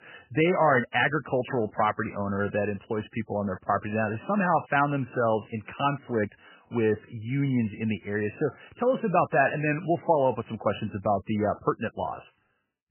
they are an agricultural property owner that employs people on their property. Now, they somehow found themselves in conflict with unions in the area. So, tell us about that. And then we'll follow up with some questions about the uh, pertinent laws.